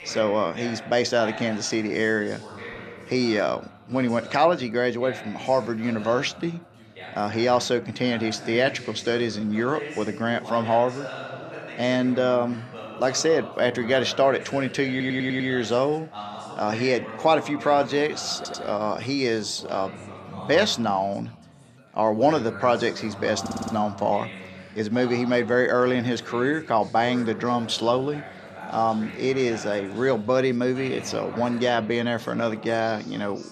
So uh, he's based out of the Kansas City area. He uh, when he went to college he graduated from Harvard University. Uh, he also continued his theatrical studies in europe with a grant from harvard and um, like i said after he got his start at 22 years old uh, he had quite a few projects uh, he is uh, best known or one of the projects he's best known for is a movie he made very early in his career called bang the drum slowly um, it is a real buddy movie it's a one guy being there for another guy you know uh,